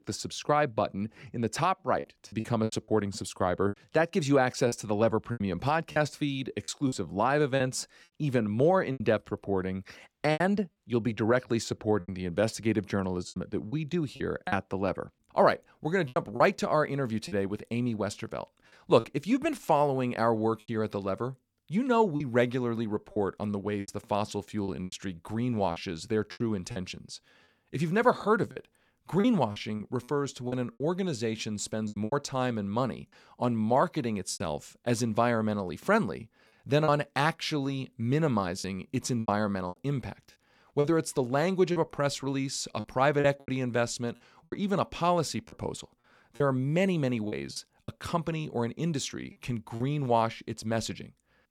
the subscribe button in the top right to become a supporting subscriber. That gives you access to the Lever Premium podcast feed, exclusive live events, even more in depth reporting, and you'll be directly supporting the investigative journalism that we do here at The Lever. All right, we're going to jump right to our interview today with Amy Westervelt. Look, if you've been following our work here at The Lever, you know, we regularly report on the ways the fossil fuel industry greenwashes their true intentions. If you've never heard of it, greenwashing refers to when an organization spends more time and money on marketing itself as environmentally friendly than on actually minimizing its environmental impact. Whether it's the language of a press release, a private equity investment, or even a policy proposal, there are many, many ways a company or an industry can greenwash its messaging.